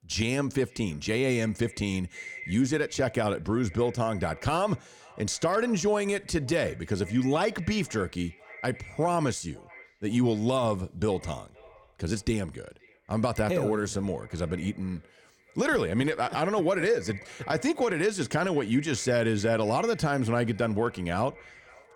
JAM15, 15, J A M 15. Use it at checkout at brewsbiltong.com and start enjoying it today because if you like beef jerky, I promise you that you will love Biltong because it's damn good. I'm about to have Hell to order yeah. some more because I've been eating literally. I mean, I, I don't know what it is. It, I think what it is is kind of what you just said is that a lot of the times when I get done working out,